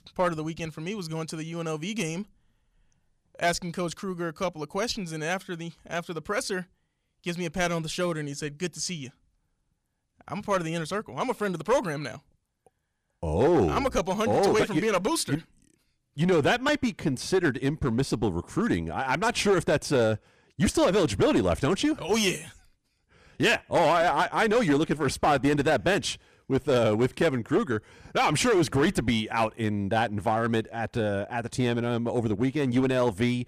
part of the weekend for me was going to the UNLV game, asking Coach Kruger a couple of questions. And after the after the presser, gives me a pat on the shoulder and he said, "Good to see you." I'm part of the inner circle. I'm a friend of the program now. Oh, I'm a couple hundreds oh, away that, from you, being a booster. You, you know that might be considered impermissible recruiting. I, I'm not sure if that's a. Uh, you still have eligibility left, don't you? Oh yeah, yeah. Oh, I I know you're looking for a spot at the end of that bench with uh with Kevin Kruger. No, I'm sure it was great to be out in that environment at uh, at the TM and over the weekend UNLV